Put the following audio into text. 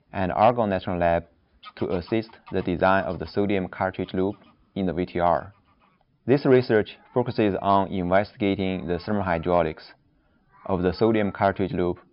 and Argonne National Lab to assist the design of the sodium cartridge loop in the VTR. This research focuses on investigating the thermohydraulics of the sodium cartridge loop